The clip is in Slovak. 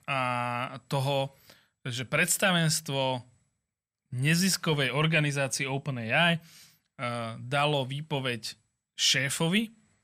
a toho, že predstavenstvo neziskovej organizácie OpenAI uh, dalo výpoveď šéfovi